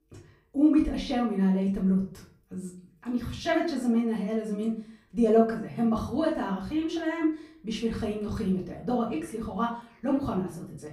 הוא מתעשר מנהלי התעמלות. אז אני חושבת שזה מנהל איזה מין... דיאלוג כזה, הם מכרו את הערכים שלהם בשביל חיים נוחים יותר. דור ה-X, לכאורה, לא מוכן לעשות את זה.